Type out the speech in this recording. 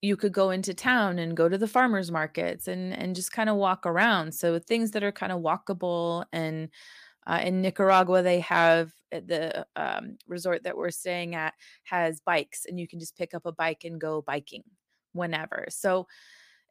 you could go into town and go to the farmers markets and, and just kind of walk around so things that are kind of walkable and uh, in nicaragua they have the um, resort that we're staying at has bikes and you can just pick up a bike and go biking whenever so